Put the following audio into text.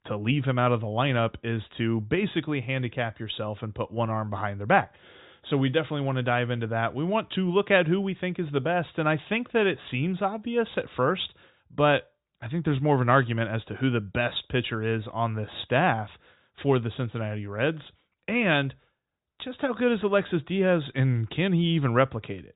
to leave him out of the lineup is to basically handicap yourself and put one arm behind their back. So, we definitely want to dive into that. We want to look at who we think is the best. And I think that it seems obvious at first, but I think there's more of an argument as to who the best pitcher is on this staff for the Cincinnati Reds and just how good is Alexis Diaz and can he even replicate